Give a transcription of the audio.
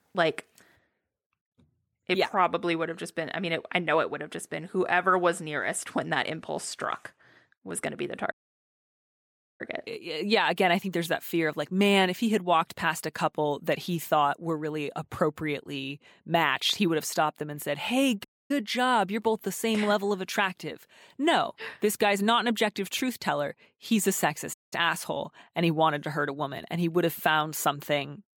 like it yeah. probably would have just been i mean it, i know it would have just been whoever was nearest when that impulse struck was going to be the target. Yeah. Again, I think there's that fear of like, man, if he had walked past a couple that he thought were really appropriately matched, he would have stopped them and said, hey, good job. You're both the same level of attractive. No, this guy's not an objective truth teller. He's a sexist asshole and he wanted to hurt a woman and he would have found something